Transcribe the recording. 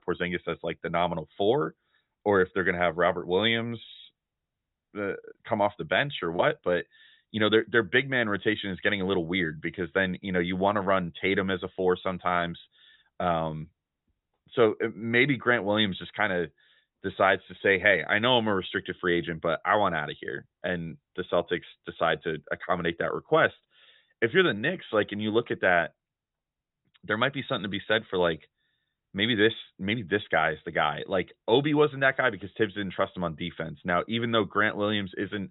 Porzingis as like the nominal four or if they're going to have Robert Williams uh, come off the bench or what, but. You know their, their big man rotation is getting a little weird because then you know you want to run Tatum as a four sometimes, um, so maybe Grant Williams just kind of decides to say, "Hey, I know I'm a restricted free agent, but I want out of here." And the Celtics decide to accommodate that request. If you're the Knicks, like, and you look at that, there might be something to be said for like maybe this maybe this guy is the guy. Like Obi wasn't that guy because Tibbs didn't trust him on defense. Now even though Grant Williams isn't.